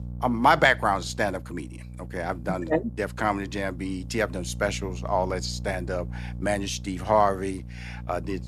I, I my background is a stand-up comedian. Okay, I've done okay. deaf comedy jam, B T. I've done specials, all that's a stand-up. Managed Steve Harvey, uh, did